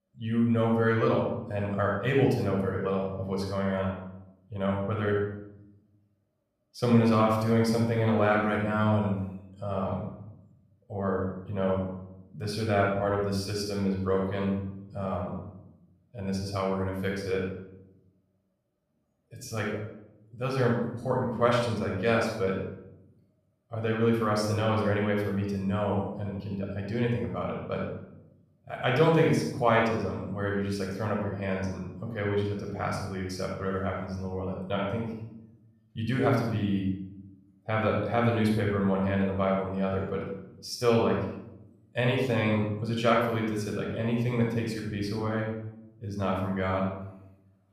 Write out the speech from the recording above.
you know very little and are able to know very little of what's going on you know whether someone is off doing something in a lab right now and um or you know this or that part of the system is broken um and this is how we're going to fix it it's like those are important questions i guess but are they really for us to know is there any way for me to know and can i do anything about it but i don't think it's quietism where you're just like throwing up your hands and okay we just have to passively accept whatever happens in the world no i think you do have to be have the have the newspaper in one hand and the Bible in the other, but still like anything. Was it Jacques Philippe that said like anything that takes your peace away is not from God?